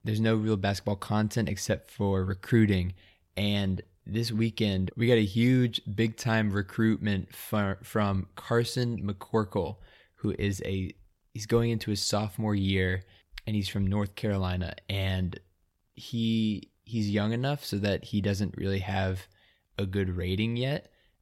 there's no real basketball content except for recruiting and this weekend we got a huge big time recruitment from Carson McCorkle who is a he's going into his sophomore year and he's from North Carolina and he he's young enough so that he doesn't really have a good rating yet